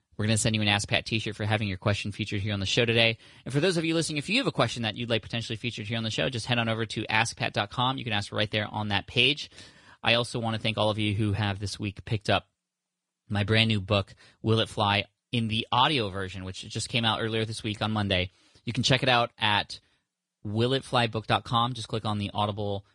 We're gonna send you an Ask Pat T-shirt for having your question featured here on the show today. And for those of you listening, if you have a question that you'd like potentially featured here on the show, just head on over to askpat.com. You can ask right there on that page. I also want to thank all of you who have this week picked up my brand new book, "Will It Fly?" In the audio version, which just came out earlier this week on Monday, you can check it out at willitflybook.com. Just click on the Audible